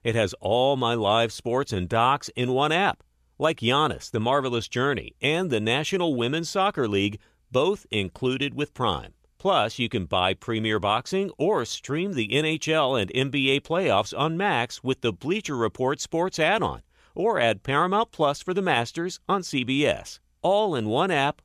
It has all my live sports and docs in one app, like Giannis The Marvelous Journey and the National Women's Soccer League both included with Prime. Plus, you can buy Premier Boxing or stream the NHL and NBA playoffs on Max with the Bleacher Report Sports add-on, or add Paramount Plus for the Masters on CBS. All in one app